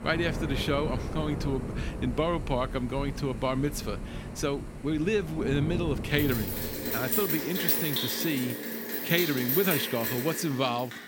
right after the show, I'm going to a in Borough Park. I'm going to a bar mitzvah, so we live in the middle of catering. And I thought it'd be interesting to see catering with Haskalah, what's involved,